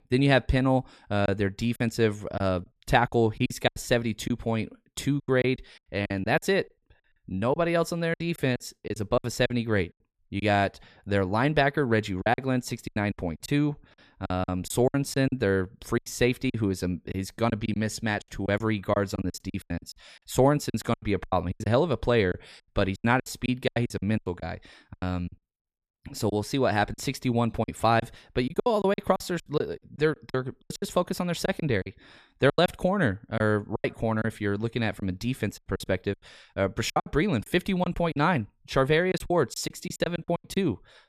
then you have Pennell, uh their defensive uh tackle, he's got a 72 point two grade, and that's it. Nobody else on their defense is above a 70 grade. You got their linebacker, Reggie Ragland, 69.2. Um Sorensen, their free safety, who is a, he's gonna be mismatched whoever he guards on this defense. Sorensen's gonna be a problem. He's a hell of a player, but he's not a speed guy. He's a mental guy. Um, so we'll see what happens. Sixty one point five. But you go all the way across their they're Let's just focus on their secondary. Their left corner or right corner, if you're looking at it from a defensive perspective. Uh, Brashad Breland fifty one point nine. Charvarius Ward sixty seven point two. Uh,